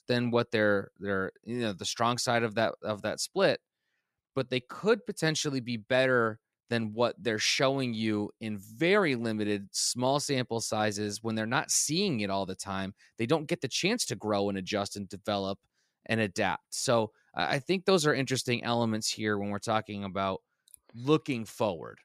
than what they're, they're you know the strong side of that of that split but they could potentially be better than what they're showing you in very limited small sample sizes when they're not seeing it all the time. They don't get the chance to grow and adjust and develop and adapt. So I think those are interesting elements here when we're talking about looking forward.